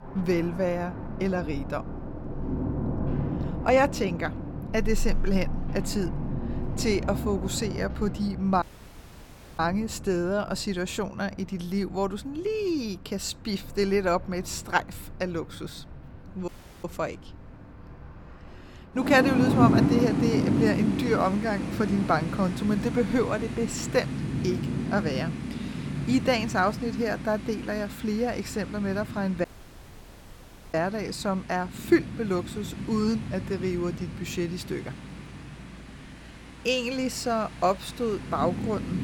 velvære eller rigdom. Og jeg tænker, at det simpelthen er tid til at fokusere på de mange steder og situationer i dit liv, hvor du sådan lige kan spifte lidt op med et strejf af luksus. Hvorfor ikke? Nu kan det jo lyde som om, at det her det bliver en dyr omgang for din bankkonto, men det behøver det bestemt ikke at være. I dagens afsnit her, der deler jeg flere eksempler med dig fra en hverdag, som er fyldt med luksus, uden at det river dit budget i stykker. Egentlig så opstod baggrunden